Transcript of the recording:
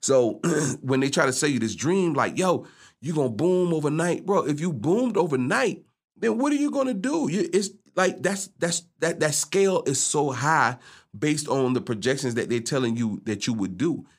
So when they try to sell you this dream, like, yo, you're going to boom overnight, bro. If you boomed overnight, then what are you going to do? You, it's, like that's that's that that scale is so high based on the projections that they're telling you that you would do